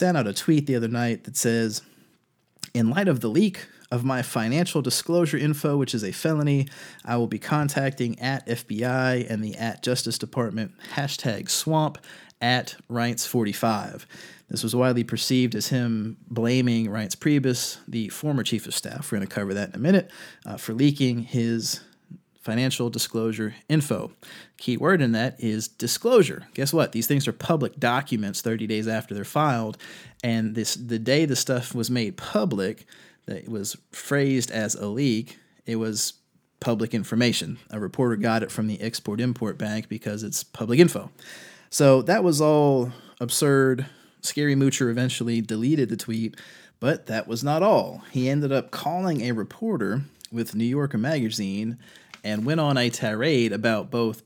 out a tweet the other night that says, in light of the leak of my financial disclosure info, which is a felony, I will be contacting at FBI and the at Justice Department hashtag swamp at Reince45. This was widely perceived as him blaming Reince Priebus, the former chief of staff, we're going to cover that in a minute, uh, for leaking his... Financial disclosure info. Key word in that is disclosure. Guess what? These things are public documents 30 days after they're filed, and this the day the stuff was made public that it was phrased as a leak, it was public information. A reporter got it from the export import bank because it's public info. So that was all absurd. Scary Moocher eventually deleted the tweet, but that was not all. He ended up calling a reporter with New Yorker magazine. And went on a tirade about both